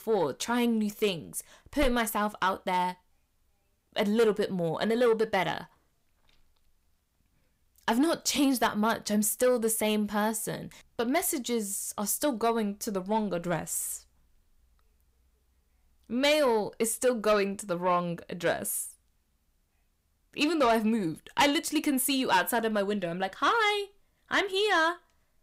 Trying new things. Putting myself out there a little bit more and a little bit better. I've not changed that much. I'm still the same person. But messages are still going to the wrong address. Mail is still going to the wrong address. Even though I've moved. I literally can see you outside of my window. I'm like, hi, I'm here.